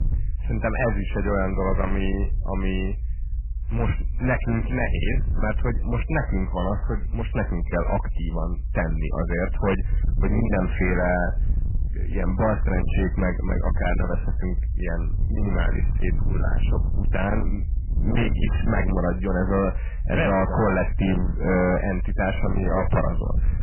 Szerintem ez is egy olyan dolog, ami ami most nekünk nehéz, mert hogy most nekünk van az, hogy most nekünk kell aktívan tenni azért, hogy hogy mindenféle ilyen balszerencsék, meg, meg akár nevezhetünk ilyen minimális széthullások után, mégis megmaradjon ez a, ez a kollektív uh, entitás, ami a parazol.